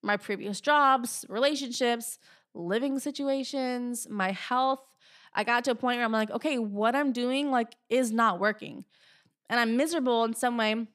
my previous jobs, relationships, living situations, my health. I got to a point where I'm like, "Okay, what I'm doing like is not working." And I'm miserable in some way.